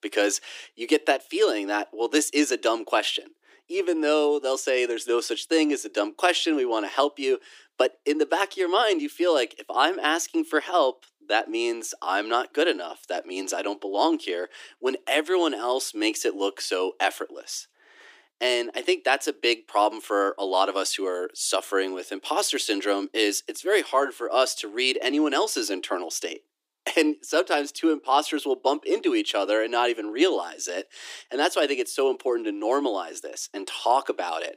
because you get that feeling that, well, this is a dumb question even though they'll say there's no such thing as a dumb question, we want to help you, but in the back of your mind you feel like if i'm asking for help, that means i'm not good enough, that means i don't belong here when everyone else makes it look so effortless. And i think that's a big problem for a lot of us who are suffering with imposter syndrome is it's very hard for us to read anyone else's internal state. And sometimes two imposters will bump into each other and not even realize it. And that's why I think it's so important to normalize this and talk about it